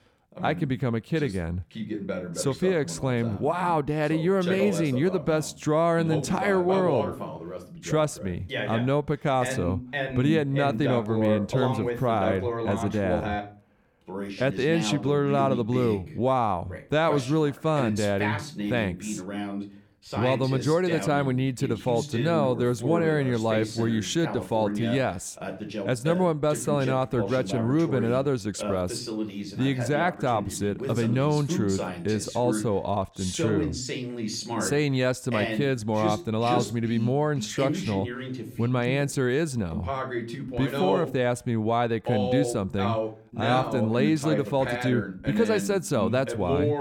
i could become a kid again. Sophia exclaimed, Wow, Daddy, you're amazing. You're the best drawer in the entire world. Trust me, I'm no Picasso, but he had nothing over me in terms of pride as a dad. At the end, she blurted out of the blue, Wow, that was really fun, Daddy. Thanks. While the majority of the time we need to default to no, there is one area in your life where you should default to yes. As number one bestselling author Gretchen Rubin and others express, the exact opposite of a known truth is also often true. Saying yes to my kids more often allows me to be more instructional when my answer is no. Before, if they asked me why they couldn't do something, I often lazily defaulted to, because I said so, that's why.